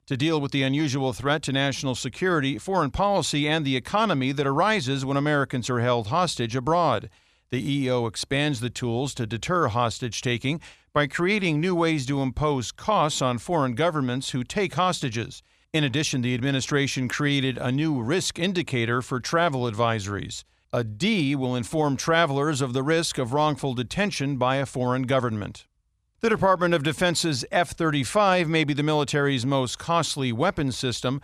to deal with the unusual threat to national security foreign policy and the economy that arises when americans are held hostage abroad the eo expands the tools to deter hostage taking by creating new ways to impose costs on foreign governments who take hostages in addition the administration created a new risk indicator for travel advisories a d will inform travelers of the risk of wrongful detention by a foreign government the Department of Defense's F 35 may be the military's most costly weapon system,